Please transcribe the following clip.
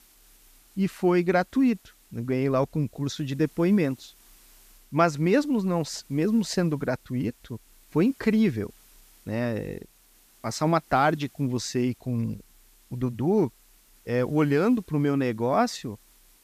e foi gratuito eu ganhei lá o concurso de depoimentos mas mesmo, não, mesmo sendo gratuito foi incrível né? passar uma tarde com você e com o Dudu é, olhando para o meu negócio